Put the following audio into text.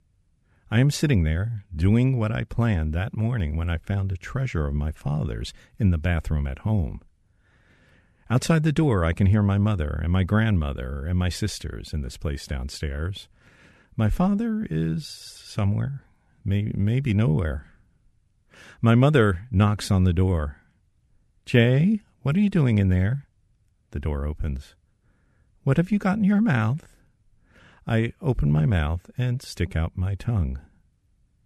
I am sitting there, doing what I planned that morning when I found a treasure of my father's in the bathroom at home. Outside the door, I can hear my mother and my grandmother and my sisters in this place downstairs. My father is somewhere, maybe, maybe nowhere. My mother knocks on the door. Jay, what are you doing in there? The door opens. What have you got in your mouth? I open my mouth and stick out my tongue.